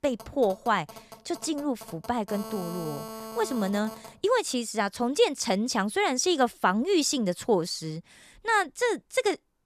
被破坏，就进入腐败跟堕落。为什么呢？因为其实啊，重建城墙虽然是一个防御性的措施，那这这个。